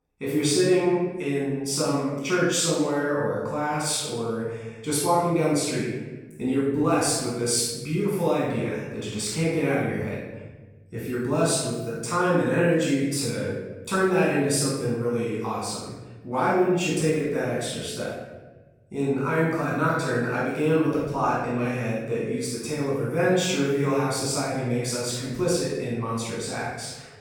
If you're sitting in some church somewhere or a class or just walking down the street and you're blessed with this beautiful idea that you just can't get out of your head, if you're blessed with the time and energy to turn that into something really awesome, why wouldn't you take it that extra step? In Ironclad Nocturne, I began with a plot in my head that used a tale of revenge to reveal how society makes us complicit in monstrous acts.